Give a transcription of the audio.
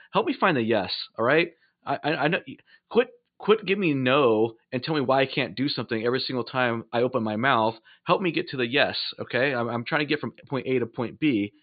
help me find the yes all right i i, I know quit quit give me no and tell me why i can't do something every single time i open my mouth help me get to the yes okay I'm, I'm trying to get from point a to point b